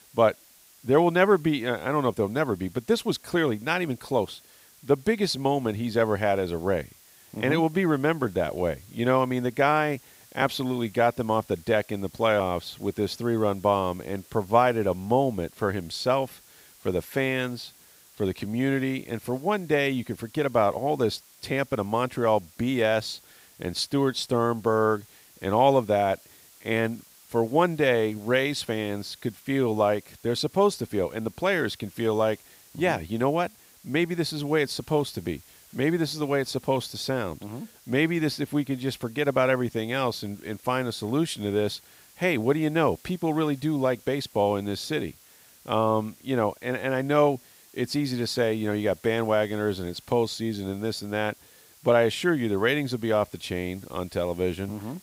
but there will never be uh, i don't know if there'll never be but this was clearly not even close the biggest moment he's ever had as a ray and mm-hmm. it will be remembered that way you know i mean the guy absolutely got them off the deck in the playoffs with this three run bomb and provided a moment for himself for the fans for the community and for one day you can forget about all this tampa to montreal bs and stuart sternberg and all of that and for one day rays fans could feel like they're supposed to feel and the players can feel like mm-hmm. yeah you know what maybe this is the way it's supposed to be maybe this is the way it's supposed to sound mm-hmm. maybe this if we could just forget about everything else and, and find a solution to this hey what do you know people really do like baseball in this city um, you know and, and i know it's easy to say, you know, you got bandwagoners, and it's postseason, and this and that. But I assure you, the ratings will be off the chain on television. Mm-hmm.